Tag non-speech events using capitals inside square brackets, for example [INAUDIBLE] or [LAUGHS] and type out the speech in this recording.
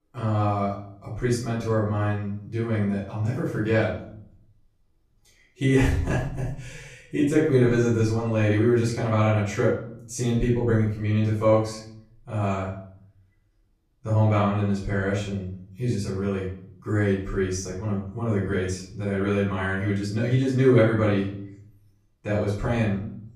uh, a priest mentor of mine doing that I'll never forget. He [LAUGHS] he took me to visit this one lady. We were just kind of out on a trip. Seeing people bringing communion to folks, uh, the homebound in his parish, and he's just a really great priest, like one of one of the greats that I really admire. And he would just kn- he just knew everybody that was praying,